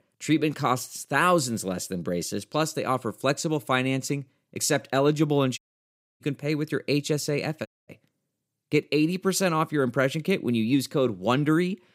treatment costs thousands less than braces plus they offer flexible financing accept eligible insurance you can pay with your hsa fsa Get 80% off your impression kit when you use code WONDERY